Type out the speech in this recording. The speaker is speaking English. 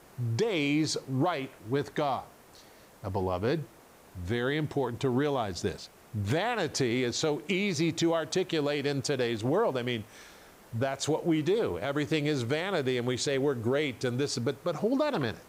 days right with God. Now, beloved, very important to realize this vanity is so easy to articulate in today's world i mean that's what we do everything is vanity and we say we're great and this but but hold on a minute